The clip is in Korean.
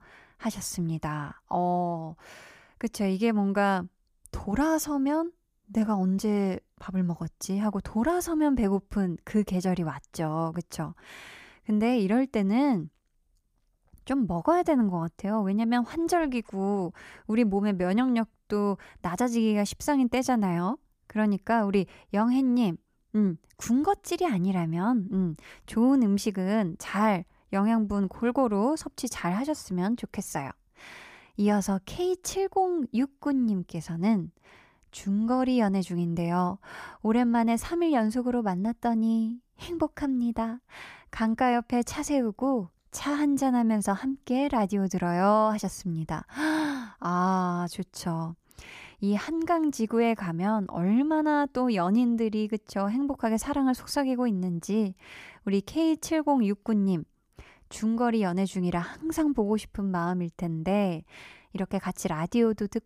하셨습니다. 어 그죠 이게 뭔가 돌아서면 내가 언제 밥을 먹었지 하고 돌아서면 배고픈 그 계절이 왔죠. 그렇죠? 근데 이럴 때는 좀 먹어야 되는 것 같아요. 왜냐하면 환절기고 우리 몸의 면역력도 낮아지기가 십상인 때잖아요. 그러니까 우리 영혜님 음, 군것질이 아니라면 음, 좋은 음식은 잘 영양분 골고루 섭취 잘 하셨으면 좋겠어요. 이어서 k 7 0 6군님께서는 중거리 연애 중인데요. 오랜만에 3일 연속으로 만났더니 행복합니다. 강가 옆에 차 세우고 차 한잔 하면서 함께 라디오 들어요 하셨습니다. 아, 좋죠. 이 한강 지구에 가면 얼마나 또 연인들이 그쵸. 행복하게 사랑을 속삭이고 있는지. 우리 K7069님. 중거리 연애 중이라 항상 보고 싶은 마음일 텐데. 이렇게 같이 라디오도